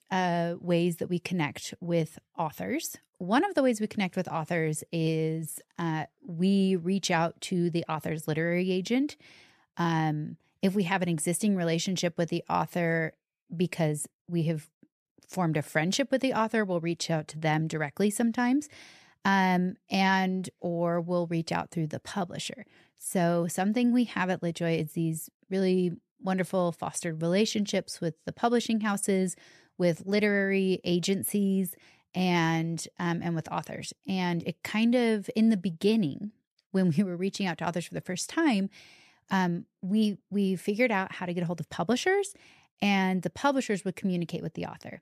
uh, ways that we connect with authors one of the ways we connect with authors is uh, we reach out to the author's literary agent. Um, if we have an existing relationship with the author, because we have formed a friendship with the author, we'll reach out to them directly sometimes, um, and or we'll reach out through the publisher. So something we have at LitJoy is these really wonderful fostered relationships with the publishing houses, with literary agencies. And um, and with authors, and it kind of in the beginning, when we were reaching out to authors for the first time, um, we we figured out how to get a hold of publishers, and the publishers would communicate with the author.